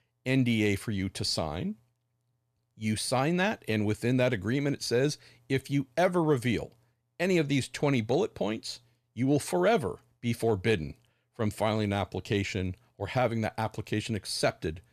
NDA for you to sign. You sign that, and within that agreement, it says if you ever reveal any of these 20 bullet points, you will forever be forbidden from filing an application or having that application accepted